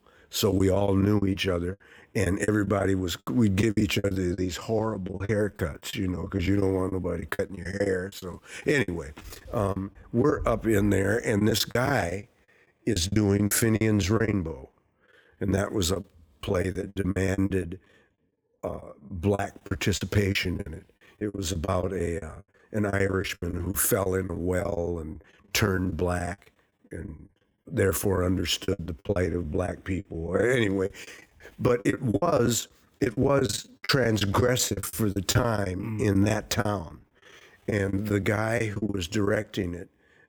So we all knew each other, and everybody was, we'd give each other these horrible haircuts, you know, because you don't want nobody cutting your hair. So anyway, um, we're up in there, and this guy is doing Finian's Rainbow. And that was a play that demanded uh, black participation in it. It was about a. Uh, an Irishman who fell in a well and turned black, and therefore understood the plight of black people. But anyway, but it was it was transgressive for the time in that town, and the guy who was directing it